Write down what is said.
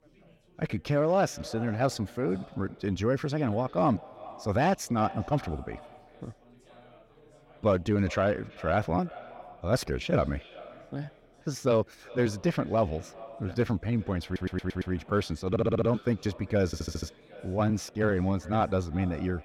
i could care less and sit there and have some food re- enjoy for a second and walk on so that's not uncomfortable to be but doing a tri- triathlon, oh, that scares shit out of me. Yeah. So there's different levels, there's yeah. different pain points for each person. So don't think just because one's scary and one's not doesn't mean that you're